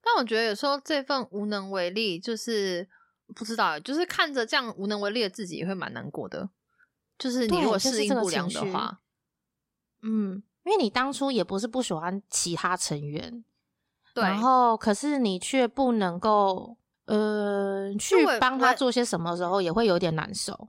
但我觉得有时候这份无能为力，就是不知道，就是看着这样无能为力的自己，也会蛮难过的。就是你，我适应不良的话，嗯，因为你当初也不是不喜欢其他成员，对，然后可是你却不能够，呃，去帮他做些什么，时候也会有点难受